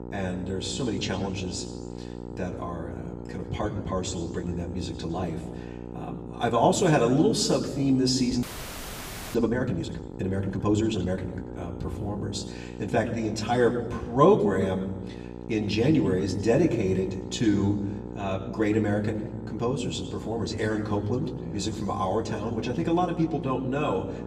and there's so many challenges that are uh, kind of part and parcel of bringing that music to life um, i've also had a little sub theme this season of american music and american composers and american uh, performers in fact the entire program in january is dedicated to uh, great American composers and performers: Aaron Copland, yeah. music from Our Town, which I think a lot of people don't know.